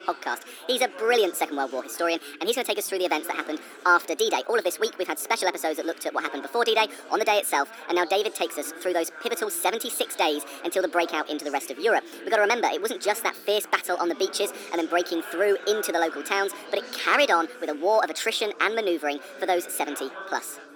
podcast. He's a brilliant Second World War historian, and he's going to take us through the events that happened after D Day. All of this week, we've had special episodes that looked at what happened before D Day on the day itself, and now David takes us through those pivotal 76 days until the breakout into the rest of Europe. We've got to remember, it wasn't just that fierce battle on the Beaches and then breaking through into the local towns, but it carried on with a war of attrition and maneuvering for those 70 plus.